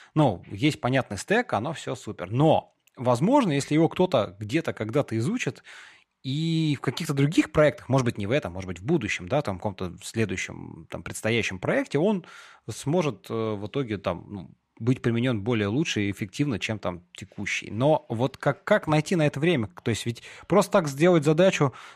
ну, есть понятный стек, оно все супер. Но, возможно, если его кто-то где-то когда-то изучит, и в каких-то других проектах, может быть, не в этом, может быть, в будущем, да, там, в каком-то следующем, там, предстоящем проекте, он сможет в итоге, там, ну, быть применен более лучше и эффективно, чем там, текущий. Но вот как, как найти на это время? То есть, ведь просто так сделать задачу,